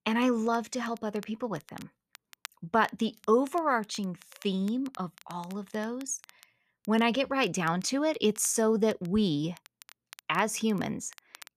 and i love to help other people with them but the overarching theme of all of those, when I get right down to it, it's so that we as humans